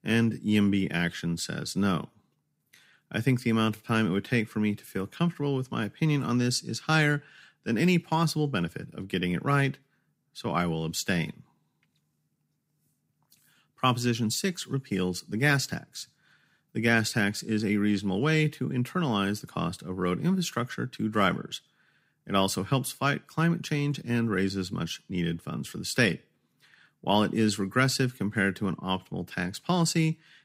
and Yimby Action says no. I think the amount of time it would take for me to feel comfortable with my opinion on this is higher than any possible benefit of getting it right, so I will abstain. Proposition 6 repeals the gas tax. The gas tax is a reasonable way to internalize the cost of road infrastructure to drivers. It also helps fight climate change and raises much needed funds for the state. While it is regressive compared to an optimal tax policy,